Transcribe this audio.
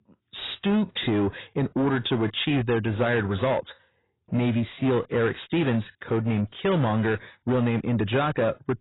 stoop to in order to achieve their desired results. Navy SEAL Eric Stevens, codenamed Killmonger, real name Indijaka,